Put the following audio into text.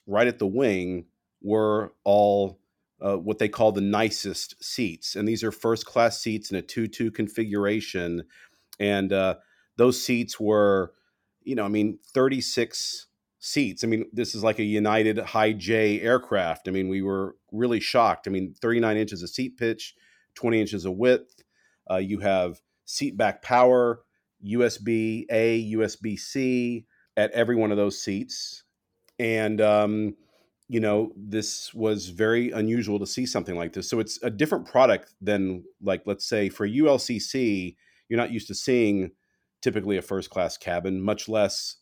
right at the wing, were all uh, what they call the nicest seats. And these are first class seats in a 2 2 configuration. And uh, those seats were, you know, I mean, 36 seats. I mean, this is like a United High J aircraft. I mean, we were really shocked. I mean, 39 inches of seat pitch, 20 inches of width. Uh, you have seat back power, USB A, USB C. At every one of those seats, and um, you know this was very unusual to see something like this. So it's a different product than, like, let's say for ULCC, you're not used to seeing typically a first class cabin, much less